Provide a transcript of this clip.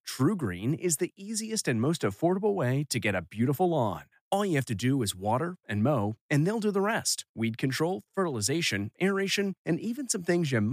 True Green is the easiest and most affordable way to get a beautiful lawn. All you have to do is water and mow, and they'll do the rest: weed control, fertilization, aeration, and even some things you